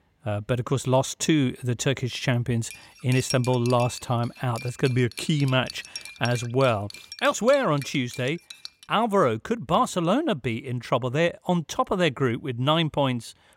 Uh, but of course, lost to the Turkish champions in Istanbul last time out. That's going to be a key match as well. Elsewhere on Tuesday, Alvaro, could Barcelona be in trouble? They're on top of their group with nine points